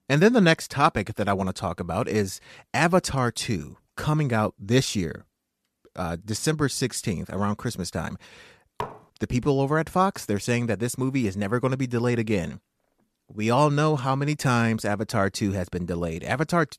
and then the next topic that i want to talk about is avatar 2 coming out this year uh, december 16th around christmas time the people over at fox they're saying that this movie is never going to be delayed again we all know how many times avatar 2 has been delayed avatar